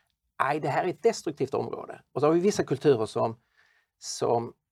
Aj, det här är ett destruktivt område. Och så har vi vissa kulturer som som